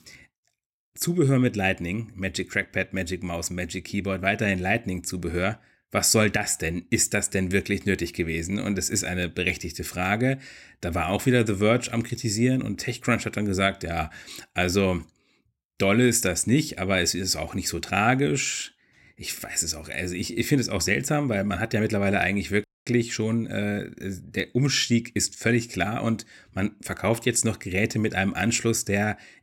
Zubehör mit Lightning, Magic Trackpad, Magic Maus, Magic Keyboard, weiterhin Lightning-Zubehör. Was soll das denn? Ist das denn wirklich nötig gewesen? Und es ist eine berechtigte Frage. Da war auch wieder The Verge am kritisieren und TechCrunch hat dann gesagt, ja, also dolle ist das nicht, aber es ist auch nicht so tragisch. Ich weiß es auch, also ich, ich finde es auch seltsam, weil man hat ja mittlerweile eigentlich wirklich schon äh, der Umstieg ist völlig klar und man verkauft jetzt noch Geräte mit einem Anschluss, der